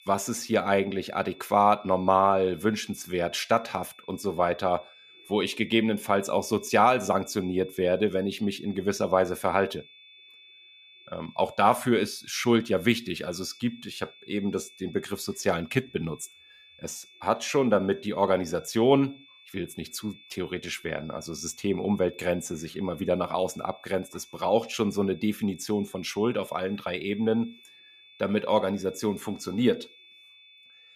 Was ist hier eigentlich adäquat, normal, wünschenswert, statthaft und so weiter, wo ich gegebenenfalls auch sozial sanktioniert werde, wenn ich mich in gewisser Weise verhalte? Ähm, auch dafür ist Schuld ja wichtig. Also, es gibt, ich habe eben das, den Begriff sozialen Kit benutzt. Es hat schon damit die Organisation ich will jetzt nicht zu theoretisch werden, also System, Umweltgrenze sich immer wieder nach außen abgrenzt. Es braucht schon so eine Definition von Schuld auf allen drei Ebenen, damit Organisation funktioniert.